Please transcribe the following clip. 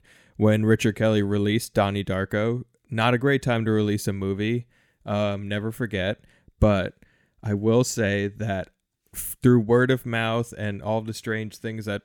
when Richard Kelly released Donnie Darko. Not a great time to release a movie. Um, never forget. But. I will say that f- through word of mouth and all the strange things that